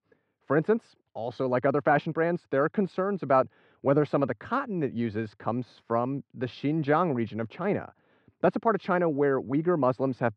For instance, also like other fashion brands, there are concerns about whether some of the cotton it uses comes from the Xinjiang region of China. That's a part of China where Uyghur Muslims have